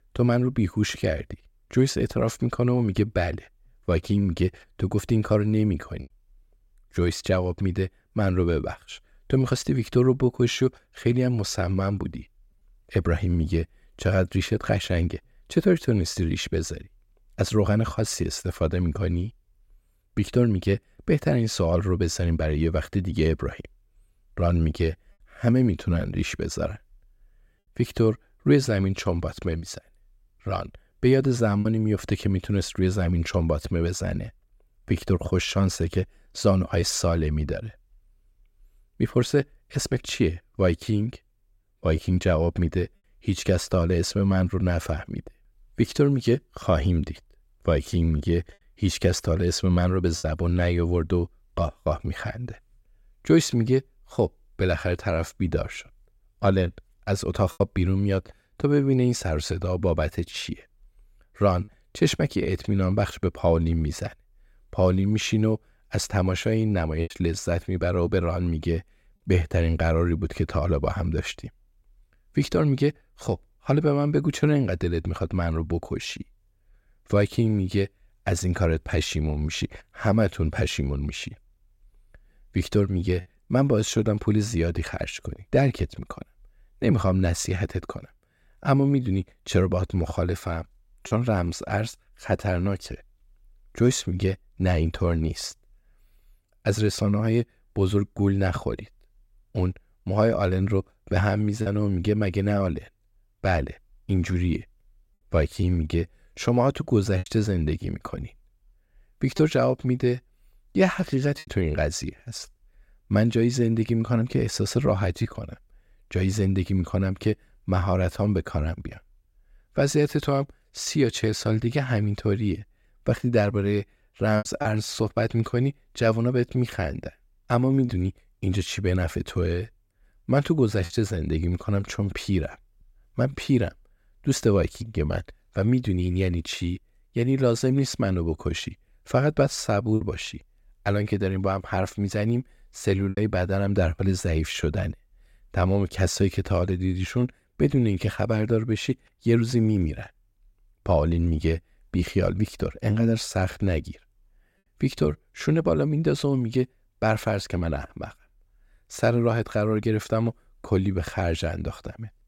تو من رو بیهوش کردی. جویس اعتراف میکنه و میگه بله. وایکینگ میگه تو گفتی این کارو نمیکنی. جویس جواب میده من رو ببخش. تو میخواستی ویکتور رو بکشی و خیلی هم مصمم بودی. ابراهیم میگه چقدر ریشت قشنگه چطور تونستی ریش بذاری از روغن خاصی استفاده میکنی ویکتور میگه بهتر این سوال رو بذاریم برای یه وقت دیگه ابراهیم ران میگه همه میتونن ریش بذارن ویکتور روی زمین چمباتمه میزن ران به یاد زمانی میفته که میتونست روی زمین چمباتمه بزنه ویکتور خوش شانسه که زانوهای سالمی داره میپرسه اسمت چیه وایکینگ وایکینگ جواب میده هیچکس کس تاله اسم من رو نفهمیده. می ویکتور میگه خواهیم دید. وایکینگ میگه هیچکس کس تاله اسم من رو به زبان نیاورد و قاه میخنده. جویس میگه خب بالاخره طرف بیدار شد. آلن از اتاق خواب بیرون میاد تا ببینه این سر صدا بابت چیه. ران چشمکی اطمینان بخش به پاولین میزنه پاولین میشینه و از تماشای این نمایش لذت میبره و به ران میگه بهترین قراری بود که تا با هم داشتیم. ویکتور میگه خب حالا به من بگو چرا اینقدر دلت میخواد من رو بکشی وایکینگ میگه از این کارت پشیمون میشی همتون پشیمون میشی ویکتور میگه من باعث شدم پول زیادی خرج کنی درکت میکنم نمیخوام نصیحتت کنم اما میدونی چرا باهات مخالفم چون رمز ارز خطرناکه جویس میگه نه اینطور نیست از رسانه های بزرگ گول نخورید اون موهای آلن رو به هم میزنه و میگه مگه نه آلن بله اینجوریه وایکی میگه شما تو گذشته زندگی میکنی ویکتور جواب میده یه حقیقتی تو این قضیه هست من جایی زندگی میکنم که احساس راحتی کنم جایی زندگی میکنم که مهارتان هم به کارم بیام وضعیت تو هم سی یا چه سال دیگه همینطوریه وقتی درباره رمز ارز صحبت میکنی جوانا بهت میخنده اما میدونی اینجا چی به نفع توه؟ من تو گذشته زندگی میکنم چون پیرم من پیرم دوست وایکینگ من و میدونی این یعنی چی یعنی لازم نیست منو بکشی فقط باید صبور باشی الان که داریم با هم حرف میزنیم سلولای بدنم در حال ضعیف شدنه. تمام کسایی که تا حال دیدیشون بدون اینکه خبردار بشی یه روزی میمیرن پاولین میگه بی خیال ویکتور انقدر سخت نگیر ویکتور شونه بالا میندازه و میگه برفرض که من احمق سر راهت قرار گرفتم و کلی به خرج انداختم